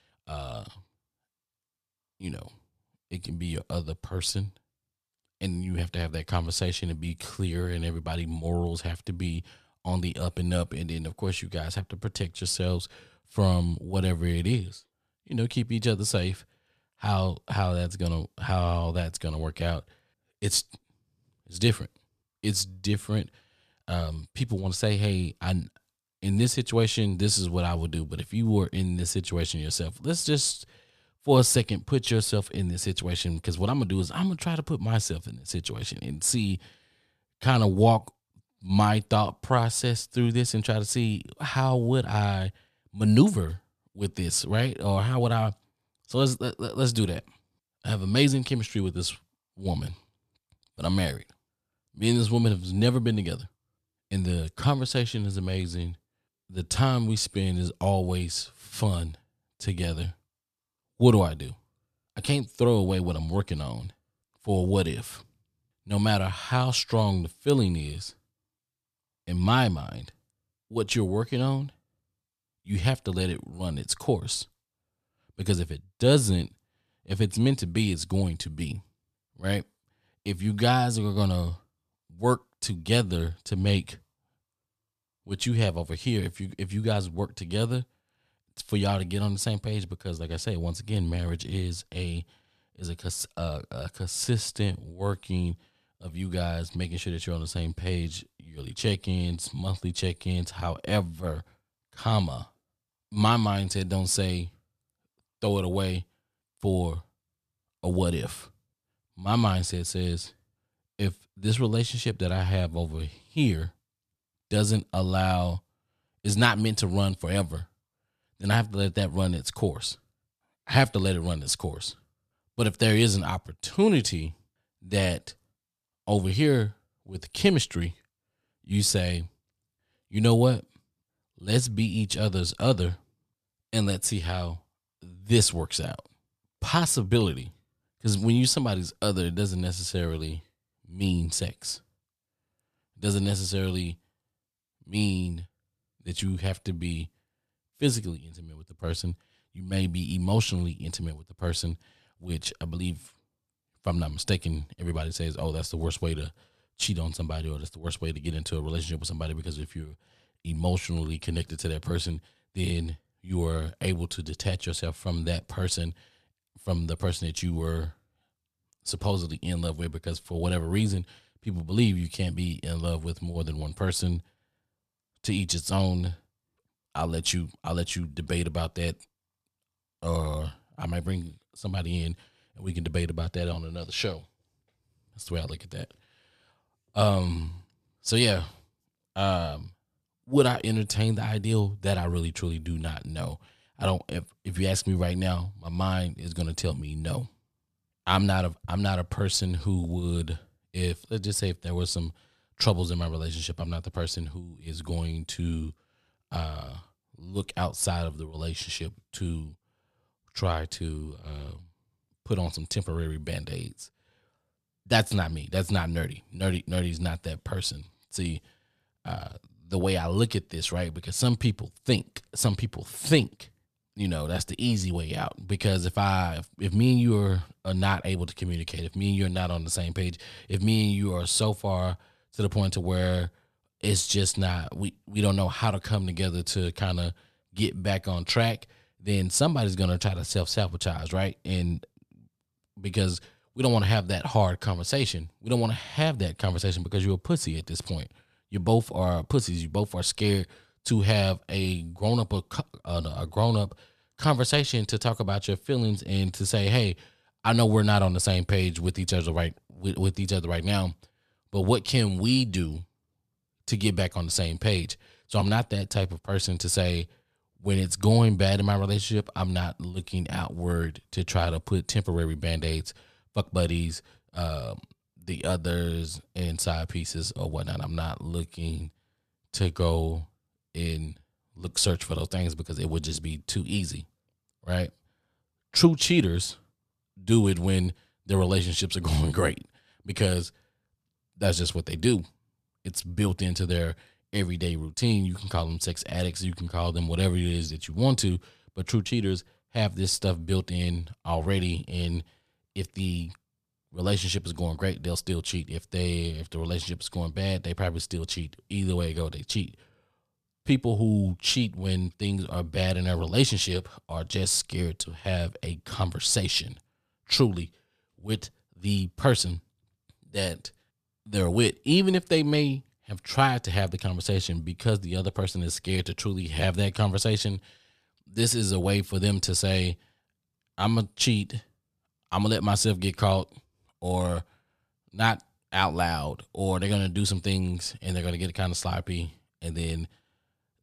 Uh you know, it can be your other person, and you have to have that conversation and be clear and everybody morals have to be on the up and up, and then of course you guys have to protect yourselves from whatever it is. You know, keep each other safe. How how that's gonna how that's gonna work out? It's it's different. It's different. um People want to say, hey, I in this situation, this is what I would do. But if you were in this situation yourself, let's just for a second put yourself in this situation because what I'm gonna do is I'm gonna try to put myself in this situation and see, kind of walk my thought process through this and try to see how would i maneuver with this right or how would i so let's let, let's do that i have amazing chemistry with this woman but i'm married me and this woman have never been together and the conversation is amazing the time we spend is always fun together what do i do i can't throw away what i'm working on for a what if no matter how strong the feeling is in my mind what you're working on you have to let it run its course because if it doesn't if it's meant to be it's going to be right if you guys are going to work together to make what you have over here if you if you guys work together it's for y'all to get on the same page because like I say, once again marriage is a is a a, a consistent working of you guys making sure that you're on the same page, yearly check-ins, monthly check-ins, however, comma, my mindset don't say throw it away for a what if. My mindset says, if this relationship that I have over here doesn't allow, is not meant to run forever, then I have to let that run its course. I have to let it run its course. But if there is an opportunity that over here with chemistry, you say, you know what? Let's be each other's other and let's see how this works out. Possibility. Because when you're somebody's other, it doesn't necessarily mean sex. It doesn't necessarily mean that you have to be physically intimate with the person. You may be emotionally intimate with the person, which I believe. If I'm not mistaken, everybody says, Oh, that's the worst way to cheat on somebody or that's the worst way to get into a relationship with somebody because if you're emotionally connected to that person, then you are able to detach yourself from that person, from the person that you were supposedly in love with, because for whatever reason, people believe you can't be in love with more than one person. To each its own, I'll let you I'll let you debate about that or uh, I might bring somebody in we can debate about that on another show that's the way I look at that um so yeah um would I entertain the ideal that I really truly do not know i don't if, if you ask me right now my mind is gonna tell me no i'm not a I'm not a person who would if let's just say if there were some troubles in my relationship I'm not the person who is going to uh look outside of the relationship to try to um uh, put on some temporary band-aids that's not me that's not nerdy nerdy nerdy's not that person see uh, the way i look at this right because some people think some people think you know that's the easy way out because if i if, if me and you are, are not able to communicate if me and you're not on the same page if me and you are so far to the point to where it's just not we we don't know how to come together to kind of get back on track then somebody's gonna try to self-sabotage right and because we don't want to have that hard conversation, we don't want to have that conversation because you're a pussy at this point. You both are pussies. You both are scared to have a grown up a, a grown up conversation to talk about your feelings and to say, "Hey, I know we're not on the same page with each other right with, with each other right now, but what can we do to get back on the same page?" So I'm not that type of person to say. When it's going bad in my relationship, I'm not looking outward to try to put temporary band aids, fuck buddies, uh, the others, and side pieces or whatnot. I'm not looking to go and look search for those things because it would just be too easy, right? True cheaters do it when their relationships are going great because that's just what they do, it's built into their. Everyday routine, you can call them sex addicts. You can call them whatever it is that you want to. But true cheaters have this stuff built in already. And if the relationship is going great, they'll still cheat. If they, if the relationship is going bad, they probably still cheat. Either way, they go they cheat. People who cheat when things are bad in their relationship are just scared to have a conversation. Truly, with the person that they're with, even if they may. Have tried to have the conversation because the other person is scared to truly have that conversation. This is a way for them to say, "I'm a cheat. I'm gonna let myself get caught," or not out loud. Or they're gonna do some things and they're gonna get kind of sloppy, and then